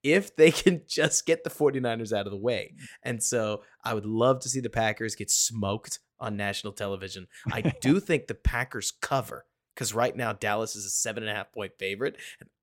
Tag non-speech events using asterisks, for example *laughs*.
if they can just get the 49ers out of the way. And so I would love to see the Packers get smoked on national television. I do *laughs* think the Packers cover because right now dallas is a seven and a half point favorite and